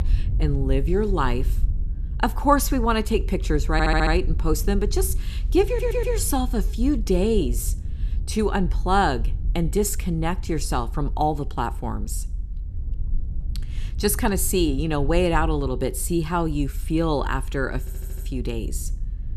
and live your life? Of course, we want to take pictures, right, and post them, but just give yourself a few days to unplug and disconnect yourself from all the platforms. Just kind of see, you know, weigh it out a little bit. See how you feel after a few days.